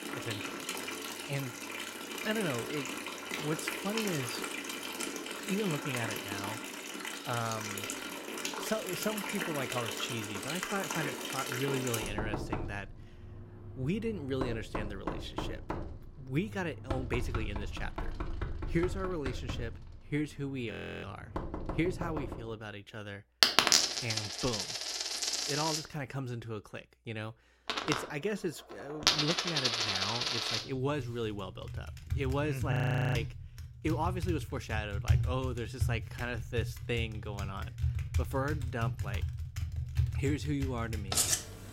essentially and i don't know it, what's funny is even looking at it now um, so some people might call this cheesy but i thought, find it really really interesting that we didn't really understand the relationship we got it basically in this chapter here's our relationship here's who we are here's how we feel about each other and boom it all just kind of comes into a click you know it's i guess it's uh, looking at it now it's like it was really well built up it was mm-hmm. like it obviously was foreshadowed like oh there's this like kind of this thing going on but for a dump like here's who you are to me